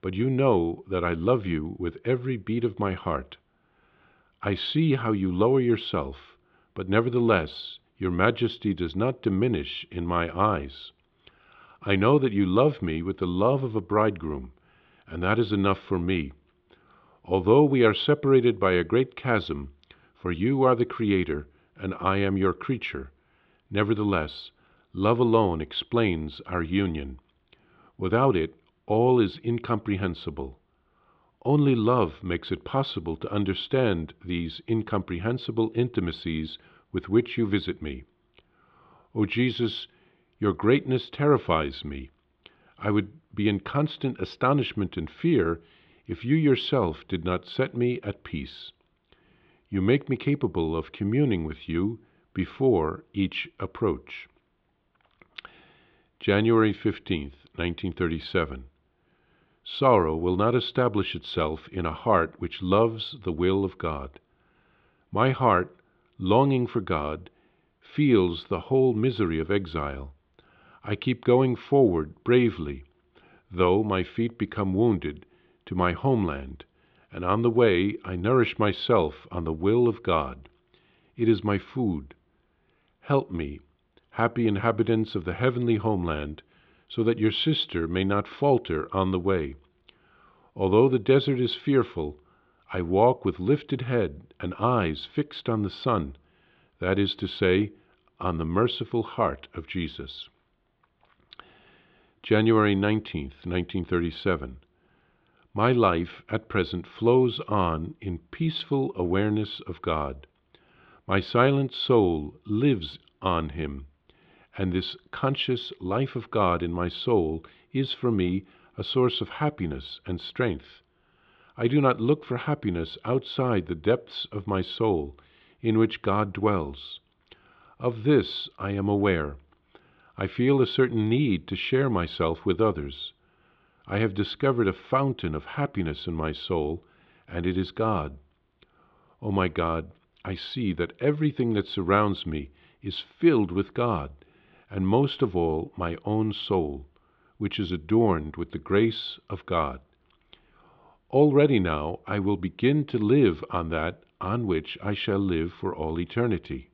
but you know that I love you with every beat of my heart. I see how you lower yourself, but nevertheless, your majesty does not diminish in my eyes. I know that you love me with the love of a bridegroom, and that is enough for me. Although we are separated by a great chasm, for you are the Creator, and I am your creature. Nevertheless, love alone explains our union. Without it, all is incomprehensible. Only love makes it possible to understand these incomprehensible intimacies with which you visit me. O oh, Jesus, your greatness terrifies me. I would be in constant astonishment and fear if you yourself did not set me at peace you make me capable of communing with you before each approach january fifteenth nineteen thirty seven sorrow will not establish itself in a heart which loves the will of god. my heart longing for god feels the whole misery of exile i keep going forward bravely though my feet become wounded to my homeland. And on the way, I nourish myself on the will of God. It is my food. Help me, happy inhabitants of the heavenly homeland, so that your sister may not falter on the way. Although the desert is fearful, I walk with lifted head and eyes fixed on the sun, that is to say, on the merciful heart of Jesus. January 19, 1937. My life at present flows on in peaceful awareness of God. My silent soul lives on Him, and this conscious life of God in my soul is for me a source of happiness and strength. I do not look for happiness outside the depths of my soul, in which God dwells. Of this I am aware. I feel a certain need to share myself with others. I have discovered a fountain of happiness in my soul, and it is God. O oh my God, I see that everything that surrounds me is filled with God, and most of all my own soul, which is adorned with the grace of God. Already now I will begin to live on that on which I shall live for all eternity.